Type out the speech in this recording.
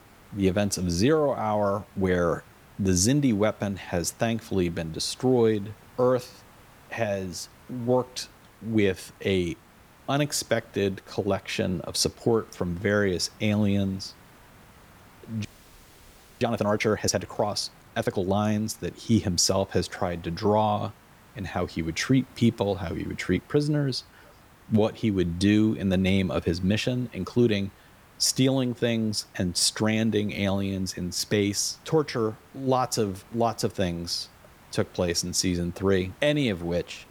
the events of zero hour, where the Zindi weapon has thankfully been destroyed. Earth has worked with a unexpected collection of support from various aliens jonathan archer has had to cross ethical lines that he himself has tried to draw and how he would treat people how he would treat prisoners what he would do in the name of his mission including stealing things and stranding aliens in space torture lots of lots of things took place in season three any of which